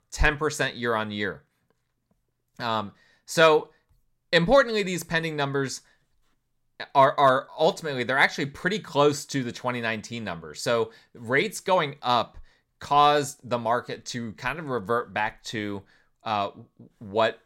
10% year on year. Um, so importantly these pending numbers are, are ultimately they're actually pretty close to the 2019 numbers. So rates going up caused the market to kind of revert back to uh, what